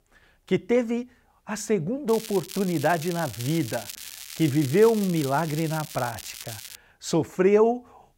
que teve a segunda oportunidade na vida, que viveu um milagre na prática, sofreu